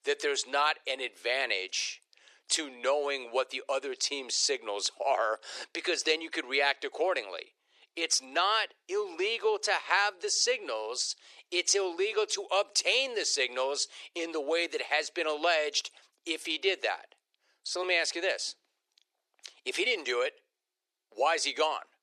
that there's not an advantage to knowing what the other team's signals are because then you could react accordingly. It's not illegal to have the signals. It's illegal to obtain the signals in the way that has been alleged if he did that. So let me ask you this. If he didn't do it, why is he gone?